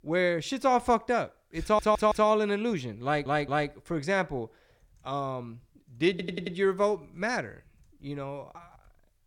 where shit's all fucked up. It's all an illusion. Like, for example, um, did your vote matter? You know,